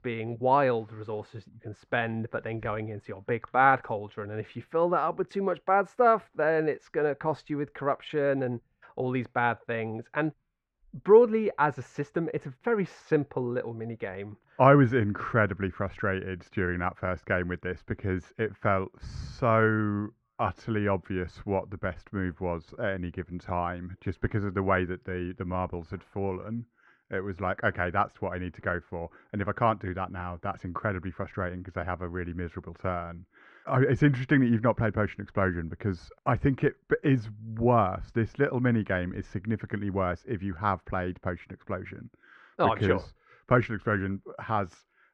being wild resources that you can spend but then going into your big bad cauldron and if you fill that up with too much bad stuff then it's going to cost you with corruption and all these bad things and Broadly, as a system, it's a very simple little mini game. I was incredibly frustrated during that first game with this because it felt so utterly obvious what the best move was at any given time, just because of the way that the, the marbles had fallen it was like okay that's what i need to go for and if i can't do that now that's incredibly frustrating because i have a really miserable turn I, it's interesting that you've not played potion explosion because i think it is worse this little mini game is significantly worse if you have played potion explosion because oh, sure. potion explosion has